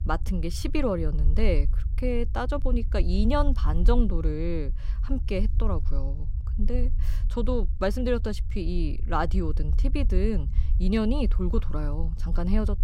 맡은 게 11월이었는데 그렇게 따져보니까 2년 반 정도를 함께 했더라고요. 근데 저도 말씀드렸다시피 이 라디오든 TV든 인연이 돌고 돌아요. 잠깐